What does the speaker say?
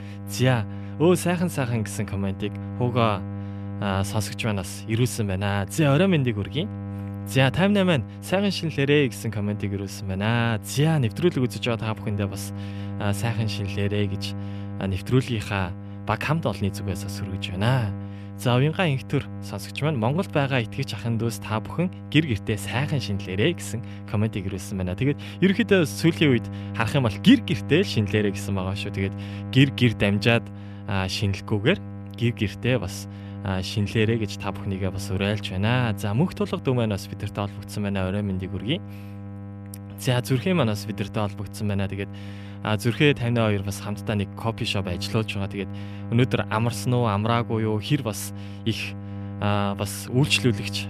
Зя өө сайхан сайхан гэсэн комментиг хуга Ө, ас, Зия, Зия, мэн, Зия, бас, а сасгчранас ирүүлсэн байна. Зээ орой мэндиг үргэв. Зя таймнамаа сайхан шинлэрээ та гэр гэсэн комментиг ирүүлсэн байна. Зя нэвтрүүлэг үзэж байгаа та бүхэндээ бас сайхан шинлэрээ гэж нэвтрүүлгийнхаа ба хамт олонны зүгээс сүргэж байна. За уянга инктүр сасгч мань Монголд байгаа этгээч ахын дөөс та бүхэн гэр гертээ сайхан шинлэрээ гэсэн комментиг ирүүлсэн байна. Тэгээд ерөөхдөө сүүлийн үед харах юм бол гэр гертээ л шинлэрээ гэсэн байгаа шүү. Тэгээд гэр гэр дамжаад шинэлэхгүйгээр гэр гертээ бас Инлеэрээ, гэч, ғз, а шинлээрэ гэж та бүхнийгээ бас урайлж байна. За мөнх толго дүмэн бас бидэрт таал бүгдсэн байна. Орой мэндиг үргэв. За зүрхэн манаас бидэрт таал бүгдсэн байна. Тэгээд а зүрхээ 52 бас хамтдаа нэг кофе шоп ажиллуулж байгаа. Тэгээд өнөөдөр амарсан уу, амраагүй юу, хэр бас их бас үйлчлүүлэгч